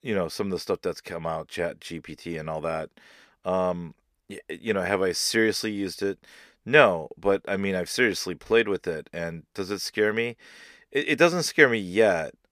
you know, some of the stuff that's come out, Chat GPT and all that. Um, you know, have I seriously used it? No, but I mean, I've seriously played with it. And does it scare me? It, it doesn't scare me yet.